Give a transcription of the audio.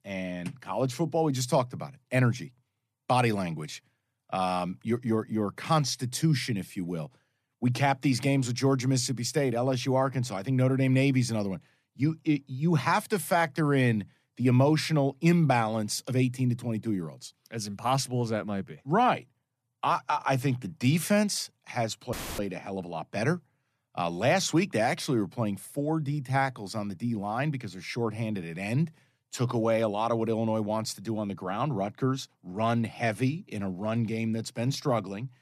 and college football we just talked about it. energy, body language, um, your, your, your constitution, if you will. We capped these games with Georgia, Mississippi State, LSU Arkansas. I think Notre Dame Navy's another one. You, it, you have to factor in the emotional imbalance of 18 to 22 year olds, as impossible as that might be.: Right. I, I think the defense has played a hell of a lot better. Uh, last week, they actually were playing four D tackles on the D line because they're shorthanded at end. Took away a lot of what Illinois wants to do on the ground. Rutgers run heavy in a run game that's been struggling.